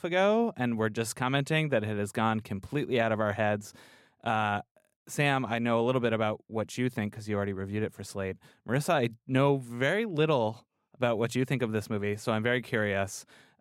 ago, and we're just commenting that it has gone completely out of our heads. Uh, Sam, I know a little bit about what you think because you already reviewed it for Slate. Marissa, I know very little about what you think of this movie, so I'm very curious.